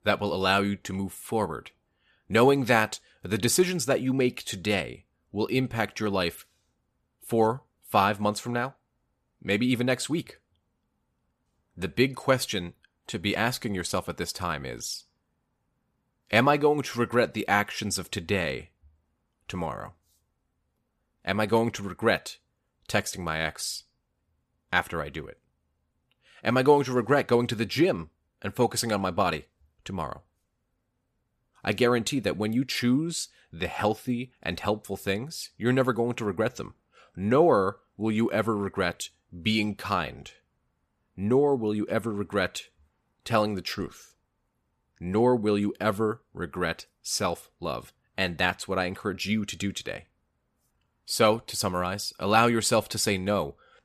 That will allow you to move forward, knowing that the decisions that you make today will impact your life four, five months from now, maybe even next week. The big question to be asking yourself at this time is Am I going to regret the actions of today tomorrow? Am I going to regret texting my ex after I do it? Am I going to regret going to the gym and focusing on my body? Tomorrow, I guarantee that when you choose the healthy and helpful things, you're never going to regret them. Nor will you ever regret being kind. Nor will you ever regret telling the truth. Nor will you ever regret self love. And that's what I encourage you to do today. So, to summarize, allow yourself to say no